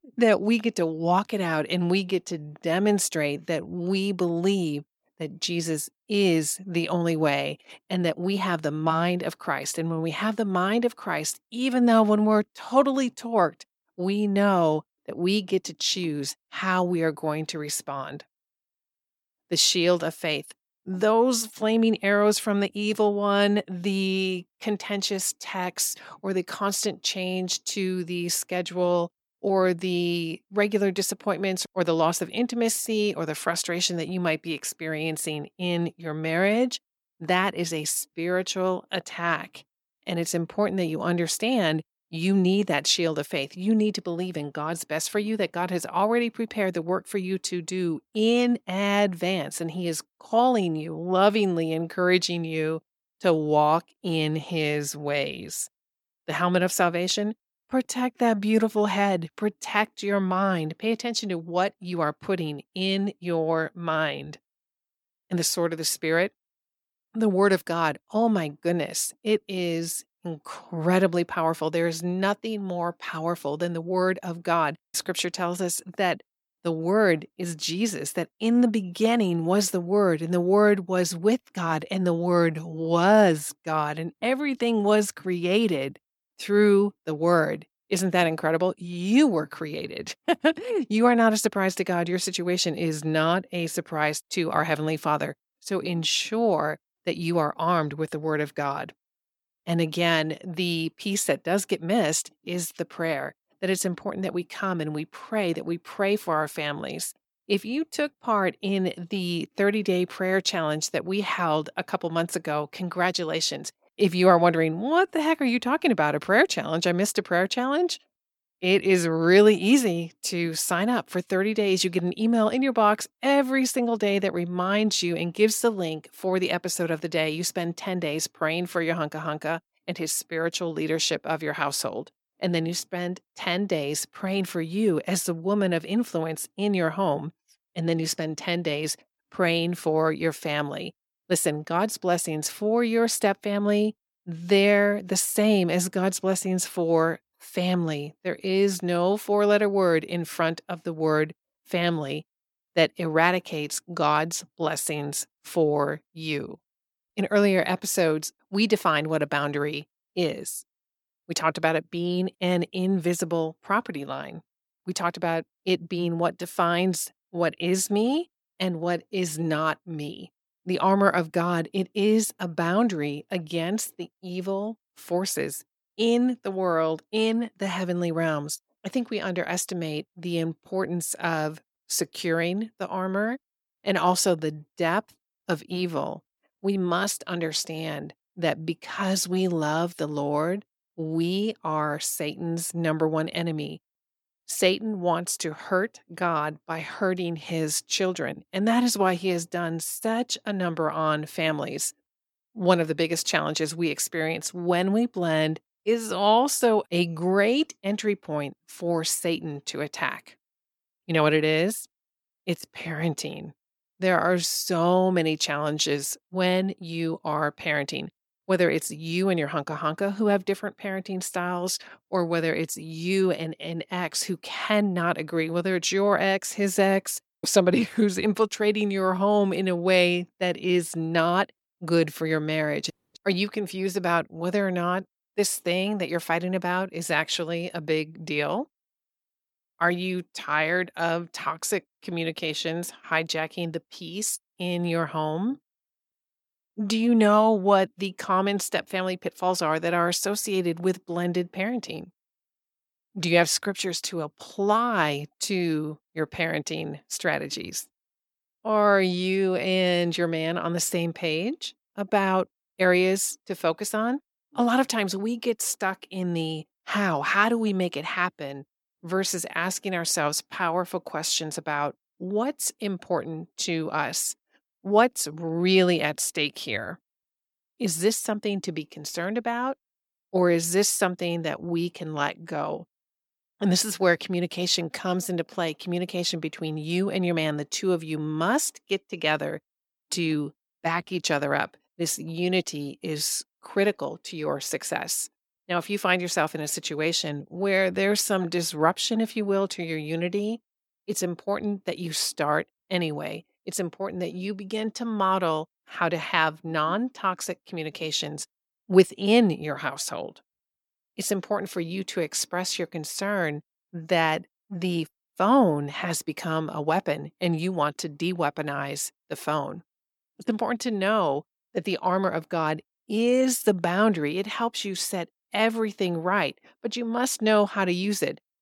that we get to walk it out and we get to demonstrate that we believe that Jesus is the only way, and that we have the mind of Christ. And when we have the mind of Christ, even though when we're totally torqued, we know that we get to choose how we are going to respond. The shield of faith, those flaming arrows from the evil one, the contentious texts, or the constant change to the schedule. Or the regular disappointments, or the loss of intimacy, or the frustration that you might be experiencing in your marriage, that is a spiritual attack. And it's important that you understand you need that shield of faith. You need to believe in God's best for you, that God has already prepared the work for you to do in advance. And He is calling you, lovingly encouraging you to walk in His ways. The helmet of salvation. Protect that beautiful head. Protect your mind. Pay attention to what you are putting in your mind. And the sword of the spirit, the word of God, oh my goodness, it is incredibly powerful. There is nothing more powerful than the word of God. Scripture tells us that the word is Jesus, that in the beginning was the word, and the word was with God, and the word was God, and everything was created. Through the word. Isn't that incredible? You were created. you are not a surprise to God. Your situation is not a surprise to our Heavenly Father. So ensure that you are armed with the word of God. And again, the piece that does get missed is the prayer that it's important that we come and we pray, that we pray for our families. If you took part in the 30 day prayer challenge that we held a couple months ago, congratulations. If you are wondering, what the heck are you talking about? A prayer challenge? I missed a prayer challenge. It is really easy to sign up for 30 days. You get an email in your box every single day that reminds you and gives the link for the episode of the day. You spend 10 days praying for your Hunka Hunka and his spiritual leadership of your household. And then you spend 10 days praying for you as the woman of influence in your home. And then you spend 10 days praying for your family. Listen, God's blessings for your stepfamily, they're the same as God's blessings for family. There is no four letter word in front of the word family that eradicates God's blessings for you. In earlier episodes, we defined what a boundary is. We talked about it being an invisible property line. We talked about it being what defines what is me and what is not me. The armor of God, it is a boundary against the evil forces in the world, in the heavenly realms. I think we underestimate the importance of securing the armor and also the depth of evil. We must understand that because we love the Lord, we are Satan's number one enemy. Satan wants to hurt God by hurting his children. And that is why he has done such a number on families. One of the biggest challenges we experience when we blend is also a great entry point for Satan to attack. You know what it is? It's parenting. There are so many challenges when you are parenting. Whether it's you and your honka honka who have different parenting styles, or whether it's you and an ex who cannot agree, whether it's your ex, his ex, somebody who's infiltrating your home in a way that is not good for your marriage. Are you confused about whether or not this thing that you're fighting about is actually a big deal? Are you tired of toxic communications hijacking the peace in your home? Do you know what the common stepfamily pitfalls are that are associated with blended parenting? Do you have scriptures to apply to your parenting strategies? Are you and your man on the same page about areas to focus on? A lot of times we get stuck in the how. How do we make it happen versus asking ourselves powerful questions about what's important to us? What's really at stake here? Is this something to be concerned about, or is this something that we can let go? And this is where communication comes into play communication between you and your man. The two of you must get together to back each other up. This unity is critical to your success. Now, if you find yourself in a situation where there's some disruption, if you will, to your unity, it's important that you start anyway. It's important that you begin to model how to have non toxic communications within your household. It's important for you to express your concern that the phone has become a weapon and you want to de weaponize the phone. It's important to know that the armor of God is the boundary, it helps you set everything right, but you must know how to use it.